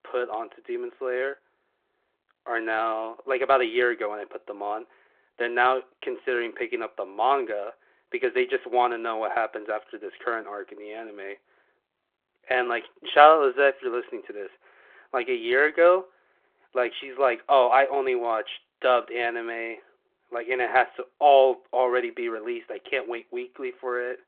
put onto Demon Slayer are now, like, about a year ago when I put them on, they're now considering picking up the manga because they just want to know what happens after this current arc in the anime. And, like, shout out Lizette if you're listening to this. Like, a year ago, like, she's like, oh, I only watch dubbed anime, like, and it has to all already be released. I can't wait weekly for it.